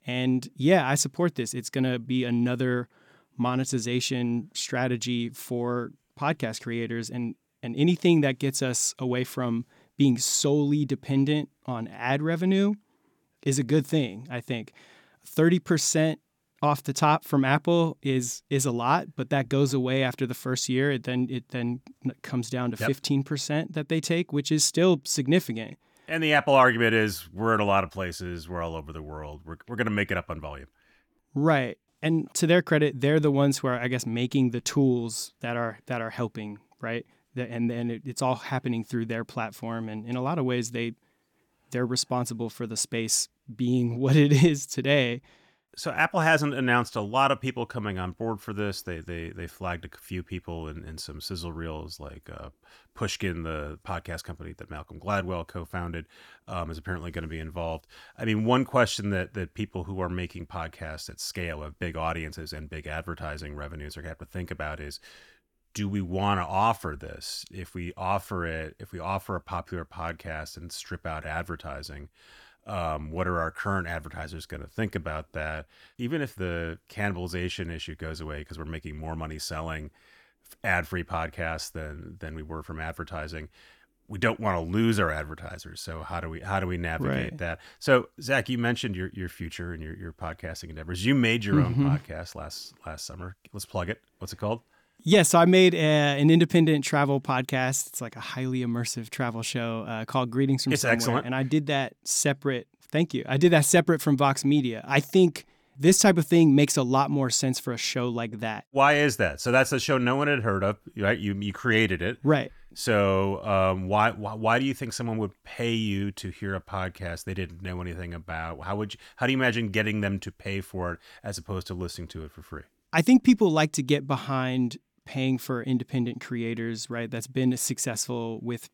and yeah i support this it's going to be another monetization strategy for podcast creators and and anything that gets us away from being solely dependent on ad revenue is a good thing i think 30% off the top from Apple is is a lot, but that goes away after the first year. It then it then comes down to fifteen yep. percent that they take, which is still significant. And the Apple argument is, we're in a lot of places, we're all over the world, we're we're going to make it up on volume, right? And to their credit, they're the ones who are, I guess, making the tools that are that are helping, right? The, and then it's all happening through their platform, and in a lot of ways, they they're responsible for the space being what it is today so apple hasn't announced a lot of people coming on board for this they they, they flagged a few people in, in some sizzle reels like uh, pushkin the podcast company that malcolm gladwell co-founded um, is apparently going to be involved i mean one question that, that people who are making podcasts at scale of big audiences and big advertising revenues are going to have to think about is do we want to offer this if we offer it if we offer a popular podcast and strip out advertising um, what are our current advertisers going to think about that? Even if the cannibalization issue goes away because we're making more money selling ad-free podcasts than than we were from advertising, we don't want to lose our advertisers. So how do we how do we navigate right. that? So Zach, you mentioned your your future and your your podcasting endeavors. You made your mm-hmm. own podcast last last summer. Let's plug it. What's it called? Yes, yeah, so I made a, an independent travel podcast. It's like a highly immersive travel show uh, called "Greetings from." It's Somewhere, excellent, and I did that separate. Thank you. I did that separate from Vox Media. I think this type of thing makes a lot more sense for a show like that. Why is that? So that's a show no one had heard of. Right, you, you created it, right? So um, why why why do you think someone would pay you to hear a podcast they didn't know anything about? How would you, how do you imagine getting them to pay for it as opposed to listening to it for free? I think people like to get behind. Paying for independent creators, right that's been successful with